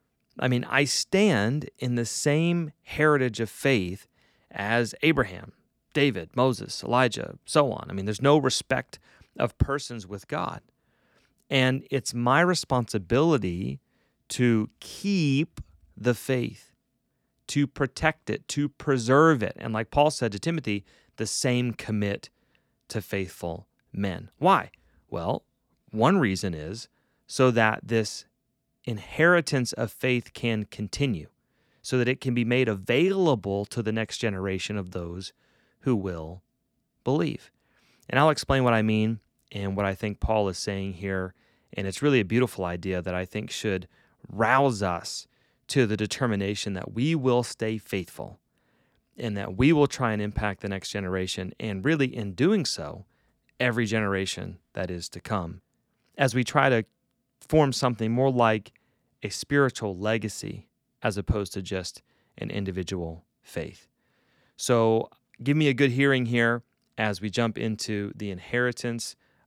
I mean, I stand in the same heritage of faith as Abraham, David, Moses, Elijah, so on. I mean, there's no respect of persons with God. And it's my responsibility to keep the faith, to protect it, to preserve it. And like Paul said to Timothy, the same commit to faithful men. Why? Well, one reason is so that this. Inheritance of faith can continue so that it can be made available to the next generation of those who will believe. And I'll explain what I mean and what I think Paul is saying here. And it's really a beautiful idea that I think should rouse us to the determination that we will stay faithful and that we will try and impact the next generation. And really, in doing so, every generation that is to come, as we try to. Form something more like a spiritual legacy as opposed to just an individual faith. So give me a good hearing here as we jump into the inheritance